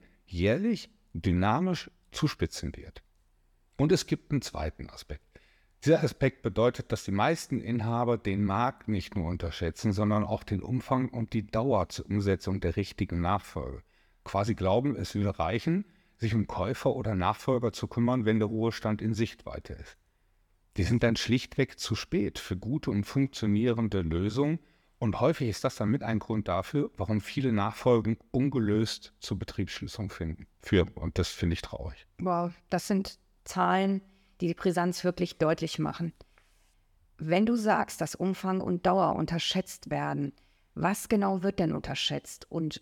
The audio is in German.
jährlich dynamisch zuspitzen wird. Und es gibt einen zweiten Aspekt. Dieser Aspekt bedeutet, dass die meisten Inhaber den Markt nicht nur unterschätzen, sondern auch den Umfang und die Dauer zur Umsetzung der richtigen Nachfolge. Quasi glauben, es würde reichen, sich um Käufer oder Nachfolger zu kümmern, wenn der Ruhestand in Sichtweite ist. Die sind dann schlichtweg zu spät für gute und funktionierende Lösungen, und häufig ist das dann mit ein Grund dafür, warum viele Nachfolgen ungelöst zur Betriebsschließung finden. Für und das finde ich traurig. Wow, das sind Zahlen, die die Brisanz wirklich deutlich machen. Wenn du sagst, dass Umfang und Dauer unterschätzt werden, was genau wird denn unterschätzt und